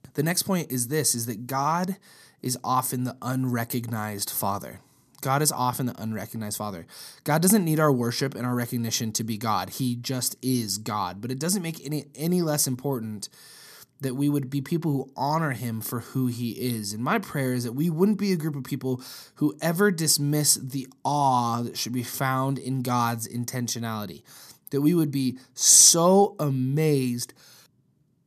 the next point is this is that god is often the unrecognized father God is often the unrecognized father. God doesn't need our worship and our recognition to be God. He just is God. But it doesn't make any any less important that we would be people who honor him for who he is. And my prayer is that we wouldn't be a group of people who ever dismiss the awe that should be found in God's intentionality. That we would be so amazed